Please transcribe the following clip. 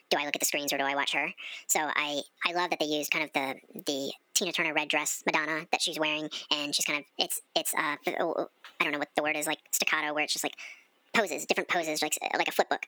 do I look at the screens or do I watch her. So I I love that they used kind of the the Tina Turner, red dress, Madonna that she's wearing. And she's kind of, it's, it's, uh, I don't know what the word is like staccato where it's just like poses, different poses, like, like a flip book,